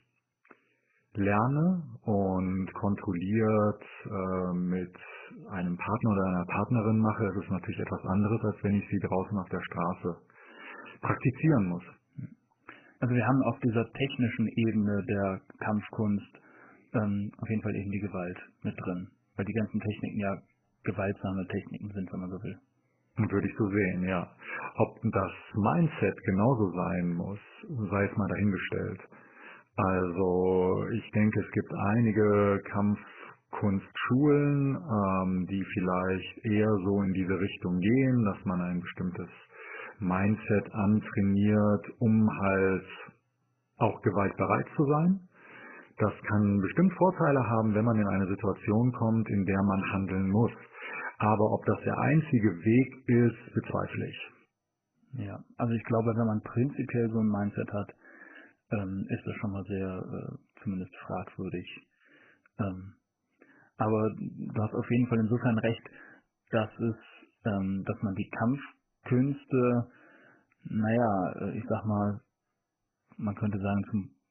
Lerne und kontrolliert äh, mit einem Partner oder einer Partnerin mache, ist es natürlich etwas anderes, als wenn ich sie draußen auf der Straße praktizieren muss. Also, wir haben auf dieser technischen Ebene der Kampfkunst ähm, auf jeden Fall eben die Gewalt mit drin, weil die ganzen Techniken ja gewaltsame Techniken sind, wenn man so will. Würde ich so sehen, ja. Ob das Mindset genauso sein muss, sei jetzt mal dahingestellt. Also, ich denke, es gibt einige Kampfkunstschulen, ähm, die vielleicht eher so in diese Richtung gehen, dass man ein bestimmtes Mindset antrainiert, um halt auch gewaltbereit zu sein. Das kann bestimmt Vorteile haben, wenn man in eine Situation kommt, in der man handeln muss. Aber ob das der einzige Weg ist, bezweifle ich. Ja, also, ich glaube, wenn man prinzipiell so ein Mindset hat, ähm, ist das schon mal sehr äh, zumindest fragwürdig. Ähm, aber du hast auf jeden Fall insofern recht, dass, es, ähm, dass man die Kampfkünste, naja, ich sag mal, man könnte sagen, zum